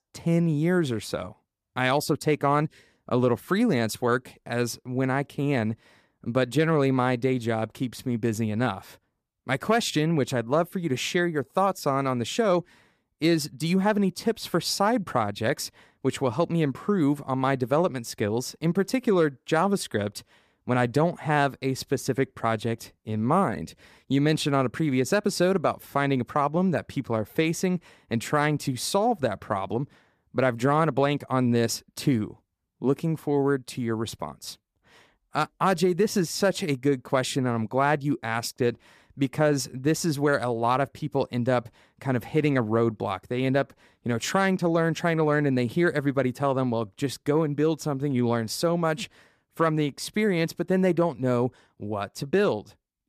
10 years or so i also take on a little freelance work as when I can, but generally my day job keeps me busy enough. My question, which I'd love for you to share your thoughts on on the show, is Do you have any tips for side projects which will help me improve on my development skills, in particular JavaScript, when I don't have a specific project in mind? You mentioned on a previous episode about finding a problem that people are facing and trying to solve that problem, but I've drawn a blank on this too. Looking forward to your response, uh, Ajay. This is such a good question, and I'm glad you asked it because this is where a lot of people end up kind of hitting a roadblock. They end up, you know, trying to learn, trying to learn, and they hear everybody tell them, "Well, just go and build something. You learn so much from the experience." But then they don't know what to build.